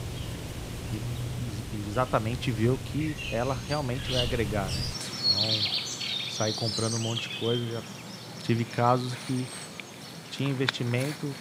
e, e exatamente ver o que ela realmente vai agregar, né? Não sair comprando um monte de coisa. Já tive casos que tinha investimento,